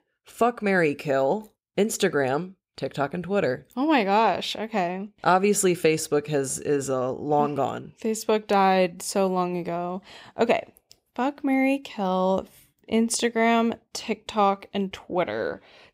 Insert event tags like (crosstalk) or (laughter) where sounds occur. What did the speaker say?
Fuck Mary Kill Instagram TikTok and Twitter. Oh my gosh! Okay. Obviously Facebook has is a uh, long gone. (laughs) Facebook died so long ago. Okay. Fuck Mary Kill f- Instagram TikTok and Twitter.